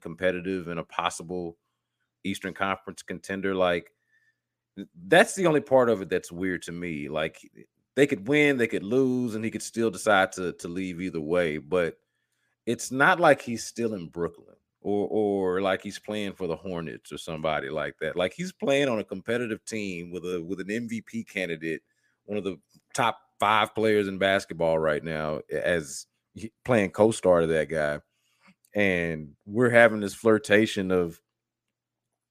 competitive and a possible eastern conference contender like that's the only part of it that's weird to me like they could win they could lose and he could still decide to to leave either way but it's not like he's still in brooklyn or or like he's playing for the hornets or somebody like that like he's playing on a competitive team with a with an mvp candidate one of the top 5 players in basketball right now as playing co-star to that guy and we're having this flirtation of